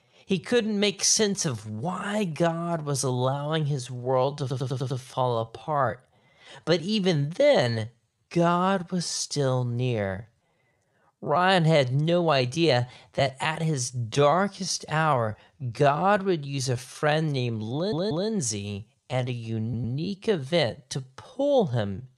he couldn't make sense of why god was allowing his world to fall apart but even then god was still near. Ryan had no idea that at his darkest hour, God would use a friend named Lindsay at a unique event to pull him